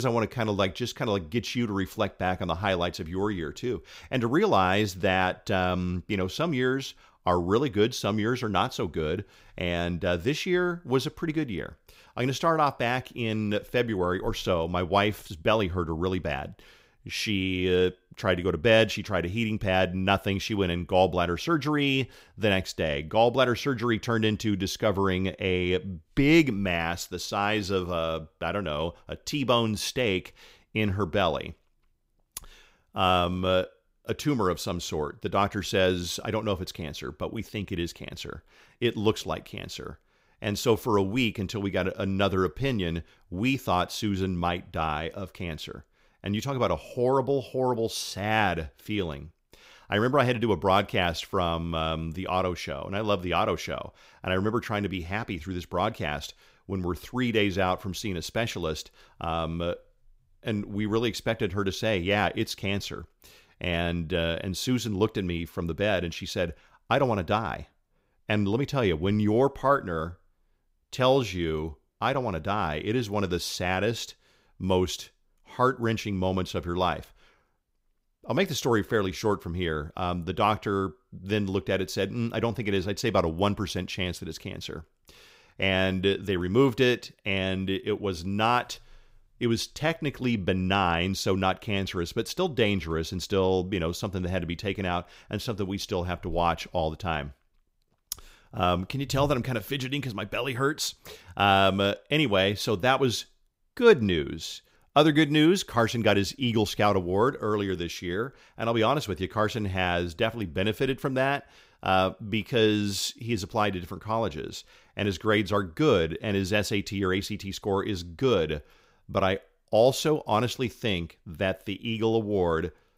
I want to kind of like just kind of like get you to reflect back on the highlights of your year, too, and to realize that, um, you know, some years are really good, some years are not so good. And uh, this year was a pretty good year. I'm going to start off back in February or so. My wife's belly hurt her really bad. She, uh, tried to go to bed she tried a heating pad nothing she went in gallbladder surgery the next day gallbladder surgery turned into discovering a big mass the size of a i don't know a t-bone steak in her belly um, a, a tumor of some sort the doctor says i don't know if it's cancer but we think it is cancer it looks like cancer and so for a week until we got a, another opinion we thought susan might die of cancer and you talk about a horrible, horrible, sad feeling. I remember I had to do a broadcast from um, the auto show, and I love the auto show. And I remember trying to be happy through this broadcast when we're three days out from seeing a specialist, um, and we really expected her to say, "Yeah, it's cancer." And uh, and Susan looked at me from the bed, and she said, "I don't want to die." And let me tell you, when your partner tells you, "I don't want to die," it is one of the saddest, most Heart wrenching moments of your life. I'll make the story fairly short from here. Um, the doctor then looked at it, said, mm, I don't think it is. I'd say about a 1% chance that it's cancer. And they removed it, and it was not, it was technically benign, so not cancerous, but still dangerous and still, you know, something that had to be taken out and something we still have to watch all the time. Um, can you tell that I'm kind of fidgeting because my belly hurts? Um, uh, anyway, so that was good news. Other good news: Carson got his Eagle Scout award earlier this year, and I'll be honest with you, Carson has definitely benefited from that uh, because he has applied to different colleges, and his grades are good, and his SAT or ACT score is good. But I also honestly think that the Eagle Award